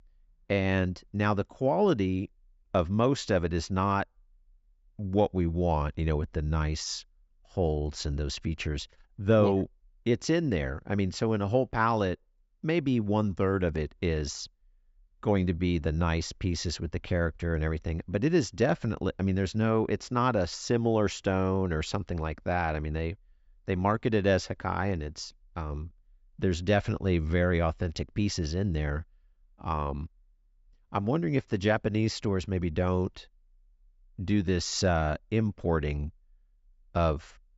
And now the quality of most of it is not what we want, you know, with the nice holds and those features, though yeah. it's in there. I mean, so in a whole pallet, maybe one third of it is going to be the nice pieces with the character and everything but it is definitely I mean there's no it's not a similar stone or something like that I mean they they market it as Hakai and it's um there's definitely very authentic pieces in there Um, I'm wondering if the Japanese stores maybe don't do this uh importing of